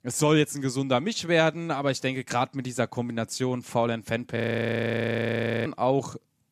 Es soll jetzt ein gesunder Misch werden, aber ich denke, gerade mit dieser Kombination Faulen Fanpage dann auch